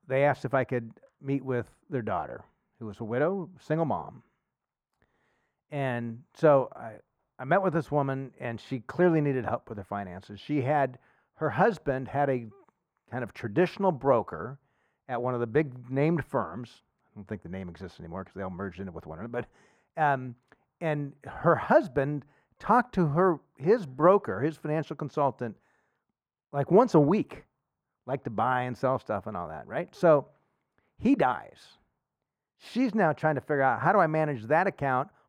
they asked if i could meet with their daughter who was a widow single mom and so I i met with this woman and she clearly needed help with her finances she had her husband had a kind of traditional broker at one of the big named firms I don't think the name exists anymore because they all merged into with one. Other, but, um, and her husband talked to her, his broker, his financial consultant, like once a week, like to buy and sell stuff and all that, right? So, he dies. She's now trying to figure out how do I manage that account